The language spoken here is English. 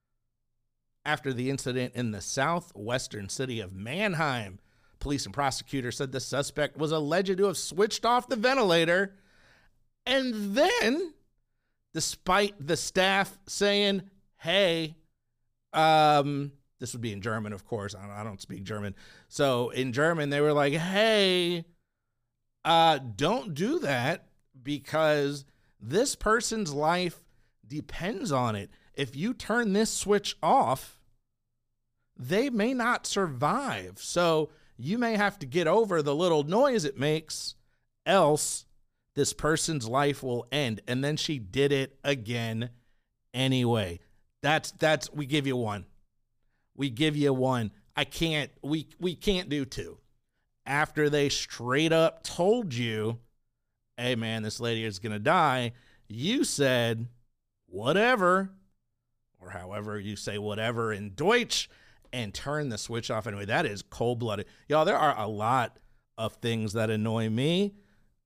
After the incident in the southwestern city of Mannheim, police and prosecutors said the suspect was alleged to have switched off the ventilator. And then, despite the staff saying, hey, um, this would be in German, of course. I don't, I don't speak German, so in German they were like, "Hey, uh, don't do that because this person's life depends on it. If you turn this switch off, they may not survive. So you may have to get over the little noise it makes. Else, this person's life will end." And then she did it again. Anyway, that's that's we give you one. We give you one. I can't. We we can't do two. After they straight up told you, "Hey man, this lady is gonna die." You said, "Whatever," or however you say whatever in Deutsch, and turn the switch off anyway. That is cold blooded, y'all. There are a lot of things that annoy me.